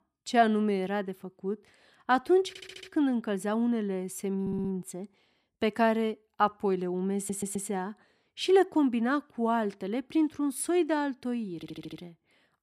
ce anume era de făcut atunci când încălzea unele semințe pe care apoi le umezea și le combina cu altele printr-un soi de altoire.